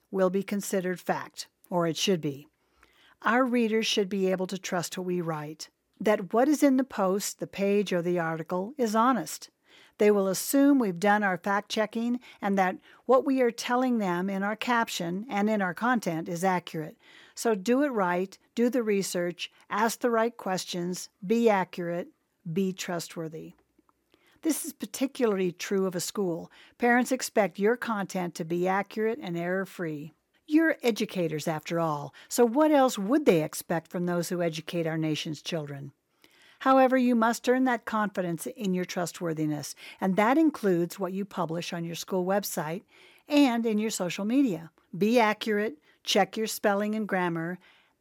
will be considered fact, or it should be. Our readers should be able to trust what we write, that what is in the post, the page, or the article is honest. They will assume we've done our fact checking and that what we are telling them in our caption and in our content is accurate. So do it right, do the research, ask the right questions, be accurate, be trustworthy. This is particularly true of a school. Parents expect your content to be accurate and error free. You're educators, after all, so what else would they expect from those who educate our nation's children? However, you must earn that confidence in your trustworthiness, and that includes what you publish on your school website and in your social media. Be accurate, check your spelling and grammar.